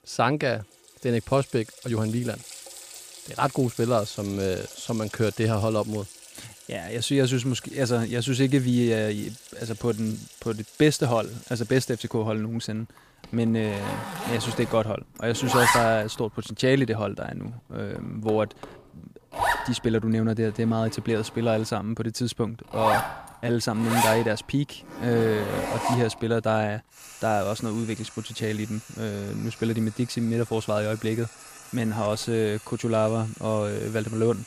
Sanka, Stenik Posbæk og Johan Wieland. Det er ret gode spillere, som, som man kører det her hold op mod. Ja, jeg synes, jeg synes måske, altså, jeg synes ikke, at vi er altså på, den, på det bedste hold, altså bedste FCK-hold nogensinde. Men øh, men jeg synes det er et godt hold. Og jeg synes også der er et stort potentiale i det hold der er nu. Øh, hvor at de spillere du nævner der, det er meget etablerede spillere alle sammen på det tidspunkt og alle sammen nogen der er i deres peak. Øh, og de her spillere der er der er også noget udviklingspotentiale i dem. Øh, nu spiller de med Dixi i midterforsvaret i øjeblikket, men har også øh, Kotulava og øh, Valdemar Lund.